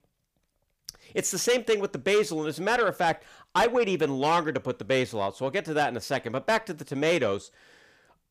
It's the same thing with the basil. And as a matter of fact, I wait even longer to put the basil out. So I'll get to that in a second. But back to the tomatoes.